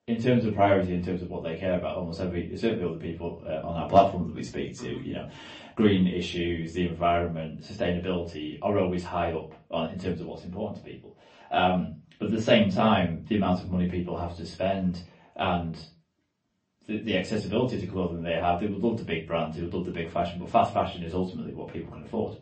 in terms of priority in terms of what they care about. Almost every, certainly all the people uh, on our platform that we speak to, mm-hmm. you know, green issues, the environment, sustainability are always high up on in terms of what's important to people. Um, but at the same time, the amount of money people have to spend and the accessibility to clothing they have they would love the big brands they would love the big fashion but fast fashion is ultimately what people can afford